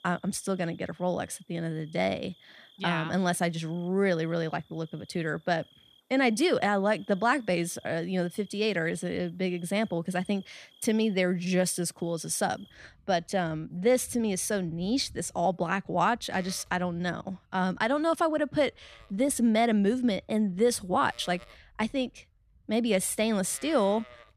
I'm still going to get a Rolex at the end of the day yeah. um, unless I just really, really like the look of a tutor. but and I do. I like the Black Bays, you know, the 58 is a big example because I think to me they're just as cool as a sub. But um, this to me is so niche, this all black watch. I just, I don't know. Um, I don't know if I would have put this meta movement in this watch. Like, I think maybe a stainless steel,